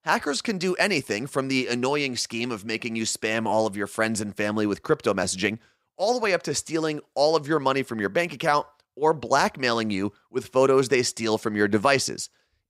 hackers can do anything from the annoying scheme of making you spam all of your friends and family with crypto messaging, all the way up to stealing all of your money from your bank account or blackmailing you with photos they steal from your devices.